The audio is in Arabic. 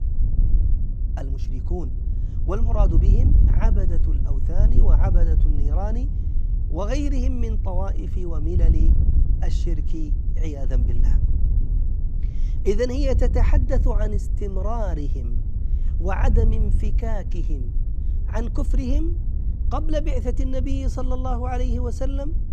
المشركون والمراد بهم عبده الاوثان وعبده النيران وغيرهم من طوائف وملل الشرك عياذا بالله اذن هي تتحدث عن استمرارهم وعدم انفكاكهم عن كفرهم قبل بعثه النبي صلى الله عليه وسلم